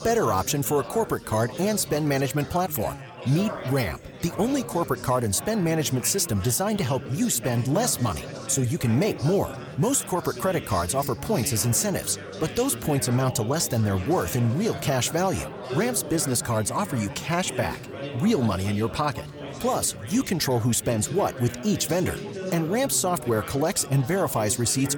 better option for a corporate card and spend management platform. Meet RAMP, the only corporate card and spend management system designed to help you spend less money so you can make more. Most corporate credit cards offer points as incentives, but those points amount to less than they're worth in real cash value. RAMP's business cards offer you cash back, real money in your pocket. Plus, you control who spends what with each vendor. And RAMP software collects and verifies receipts